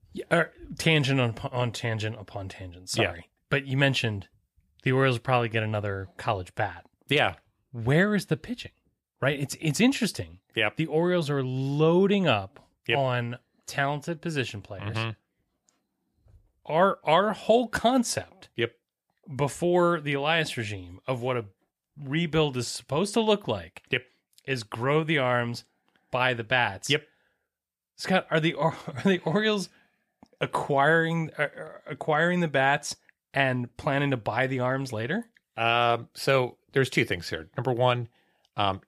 through 2028. Yeah, or tangent on on tangent upon tangent, sorry. Yeah. But you mentioned the Orioles will probably get another college bat. Yeah. Where is the pitching? Right? It's it's interesting. Yeah. The Orioles are loading up yep. on talented position players mm-hmm. our our whole concept yep. before the elias regime of what a rebuild is supposed to look like yep. is grow the arms buy the bats yep scott are the are the orioles acquiring uh, acquiring the bats and planning to buy the arms later um uh, so there's two things here number one um